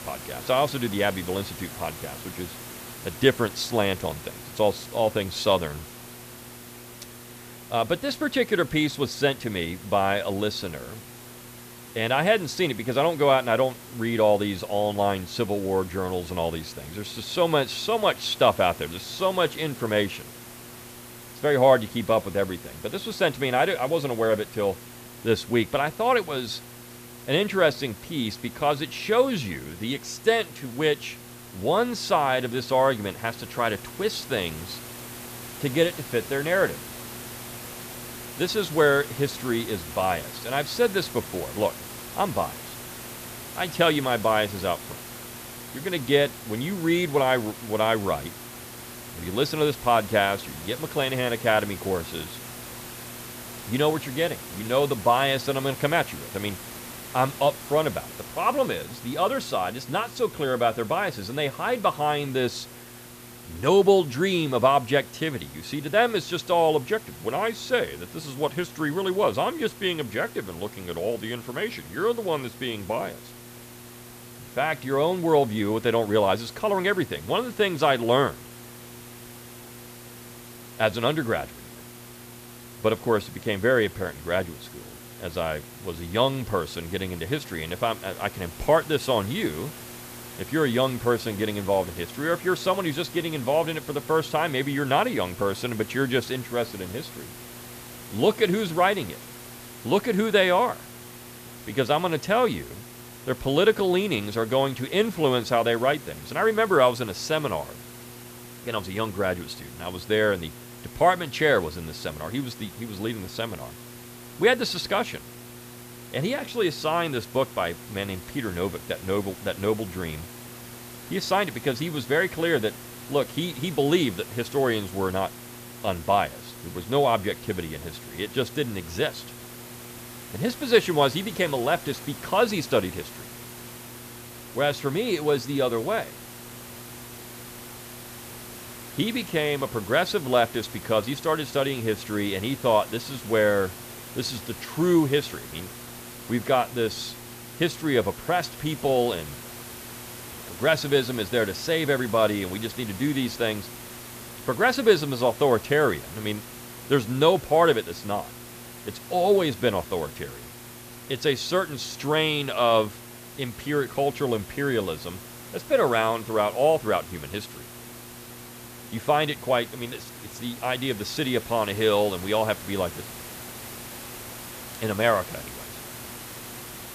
podcast. I also do the Abbeville Institute podcast, which is a different slant on things. It's all, all things Southern. Uh, but this particular piece was sent to me by a listener and i hadn't seen it because i don't go out and i don't read all these online civil war journals and all these things there's just so much so much stuff out there there's so much information it's very hard to keep up with everything but this was sent to me and i, I wasn't aware of it till this week but i thought it was an interesting piece because it shows you the extent to which one side of this argument has to try to twist things to get it to fit their narrative this is where history is biased, and I've said this before. Look, I'm biased. I tell you my bias is out front. You're going to get, when you read what I what I write, or you listen to this podcast, or you get McClanahan Academy courses, you know what you're getting. You know the bias that I'm going to come at you with. I mean, I'm up front about it. The problem is, the other side is not so clear about their biases, and they hide behind this... Noble dream of objectivity. You see, to them, it's just all objective. When I say that this is what history really was, I'm just being objective and looking at all the information. You're the one that's being biased. In fact, your own worldview, what they don't realize, is coloring everything. One of the things I learned as an undergraduate, even, but of course, it became very apparent in graduate school as I was a young person getting into history. And if I'm, I can impart this on you, if you're a young person getting involved in history, or if you're someone who's just getting involved in it for the first time, maybe you're not a young person, but you're just interested in history, look at who's writing it. Look at who they are. Because I'm going to tell you, their political leanings are going to influence how they write things. And I remember I was in a seminar. Again, I was a young graduate student. I was there, and the department chair was in the seminar. He was, the, he was leading the seminar. We had this discussion. And he actually assigned this book by a man named Peter Novick, that, that noble dream. He assigned it because he was very clear that, look, he, he believed that historians were not unbiased. There was no objectivity in history, it just didn't exist. And his position was he became a leftist because he studied history. Whereas for me, it was the other way. He became a progressive leftist because he started studying history and he thought this is where, this is the true history. I mean, We've got this history of oppressed people, and you know, progressivism is there to save everybody, and we just need to do these things. Progressivism is authoritarian. I mean, there's no part of it that's not. It's always been authoritarian. It's a certain strain of imperial, cultural imperialism that's been around throughout all throughout human history. You find it quite. I mean, it's, it's the idea of the city upon a hill, and we all have to be like this. In America, anyways.